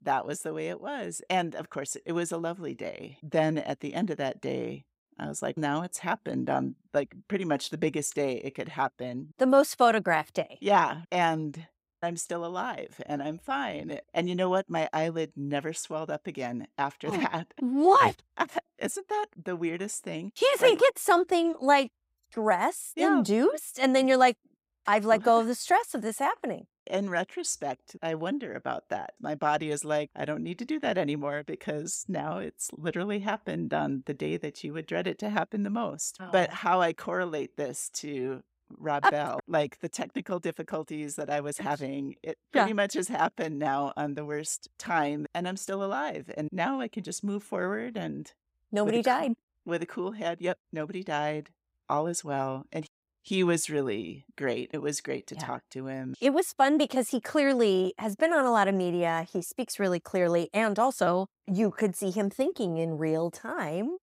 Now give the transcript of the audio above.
That was the way it was. And of course, it was a lovely day. Then at the end of that day, I was like, now it's happened on like pretty much the biggest day it could happen. The most photographed day. Yeah. And I'm still alive and I'm fine. And you know what? My eyelid never swelled up again after oh, that. What? Isn't that the weirdest thing? Can you think Where- it's something like stress induced? Yeah. And then you're like, I've let go that. of the stress of this happening. In retrospect, I wonder about that. My body is like, I don't need to do that anymore because now it's literally happened on the day that you would dread it to happen the most. Oh, but yeah. how I correlate this to Rob I'm Bell, sorry. like the technical difficulties that I was having, it yeah. pretty much has happened now on the worst time and I'm still alive. And now I can just move forward and Nobody with a, died. With a cool head. Yep, nobody died. All is well. And he- he was really great. It was great to yeah. talk to him. It was fun because he clearly has been on a lot of media. He speaks really clearly. And also, you could see him thinking in real time